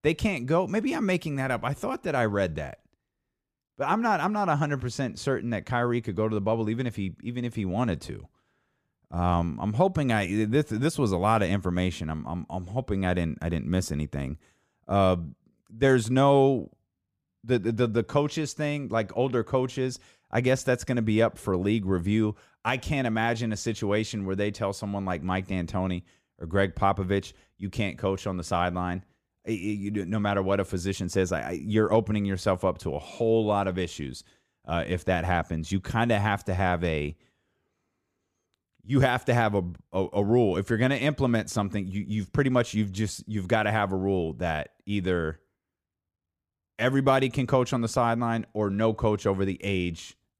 they can't go? Maybe I'm making that up. I thought that I read that, but I'm not. I'm not hundred percent certain that Kyrie could go to the bubble, even if he even if he wanted to. Um I'm hoping I this this was a lot of information. I'm I'm I'm hoping I didn't I didn't miss anything. Uh there's no the the the, the coaches thing like older coaches I guess that's going to be up for league review. I can't imagine a situation where they tell someone like Mike D'Antoni or Greg Popovich you can't coach on the sideline. You, no matter what a physician says, I you're opening yourself up to a whole lot of issues. Uh if that happens, you kind of have to have a you have to have a a, a rule if you're going to implement something you you've pretty much you've just you've got to have a rule that either everybody can coach on the sideline or no coach over the age